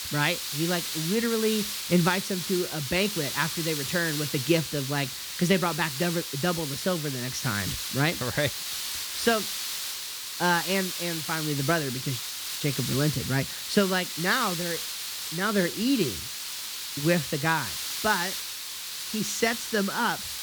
right he like literally invites them to a banquet after they return with the gift of like because they brought back double the silver the next time right right so uh and and finally the brother because jacob relented right so like now they're now they're eating with the guy but he sets them up